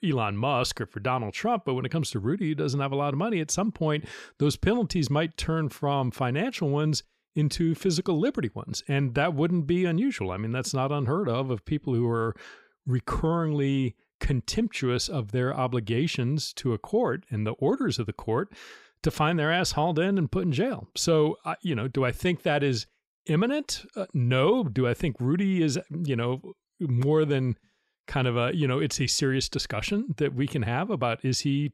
elon musk or for donald trump but when it comes to rudy he doesn't have a lot of money at some point those penalties might turn from financial ones into physical liberty ones and that wouldn't be unusual i mean that's not unheard of of people who are recurringly Contemptuous of their obligations to a court and the orders of the court to find their ass hauled in and put in jail. So, you know, do I think that is imminent? Uh, no. Do I think Rudy is, you know, more than kind of a, you know, it's a serious discussion that we can have about is he